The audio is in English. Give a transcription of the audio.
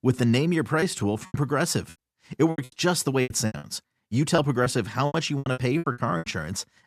with the Name Your Price tool from Progressive. It works just the way it sounds. You tell Progressive how much you want to pay for car insurance,